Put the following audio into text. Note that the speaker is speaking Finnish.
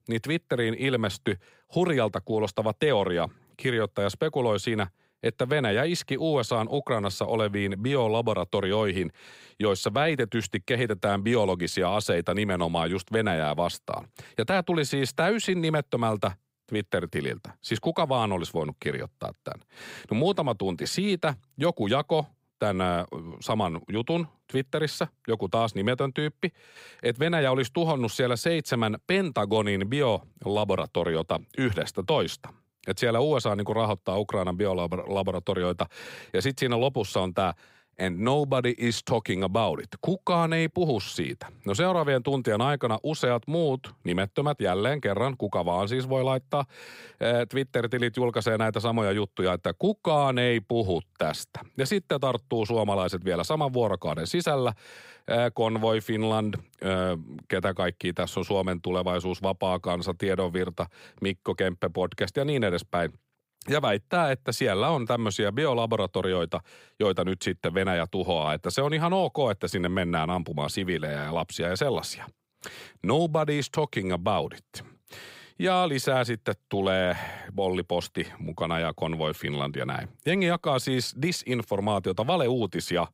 niin Twitteriin ilmestyi hurjalta kuulostava teoria. Kirjoittaja spekuloi siinä, että Venäjä iski USAan Ukrainassa oleviin biolaboratorioihin, joissa väitetysti kehitetään biologisia aseita nimenomaan just Venäjää vastaan. Ja tämä tuli siis täysin nimettömältä Twitter-tililtä. Siis kuka vaan olisi voinut kirjoittaa tämän. No muutama tunti siitä, joku jako Tämän saman jutun Twitterissä, joku taas nimetön tyyppi, että Venäjä olisi tuhonnut siellä seitsemän Pentagonin biolaboratoriota yhdestä toista. Että siellä USA niin rahoittaa Ukrainan biolaboratorioita. Biolabor- ja sitten siinä lopussa on tämä and nobody is talking about it. Kukaan ei puhu siitä. No seuraavien tuntien aikana useat muut nimettömät jälleen kerran, kuka vaan siis voi laittaa, Twitter-tilit julkaisee näitä samoja juttuja, että kukaan ei puhu tästä. Ja sitten tarttuu suomalaiset vielä saman vuorokauden sisällä. Konvoi Finland, ketä kaikki tässä on Suomen tulevaisuus, Vapaa-kansa, Tiedonvirta, Mikko Kemppe podcast ja niin edespäin. Ja väittää, että siellä on tämmöisiä biolaboratorioita, joita nyt sitten Venäjä tuhoaa. Että se on ihan ok, että sinne mennään ampumaan sivilejä ja lapsia ja sellaisia. Nobody is talking about it. Ja lisää sitten tulee bolliposti mukana ja konvoi Finlandia näin. Jengi jakaa siis disinformaatiota, valeuutisia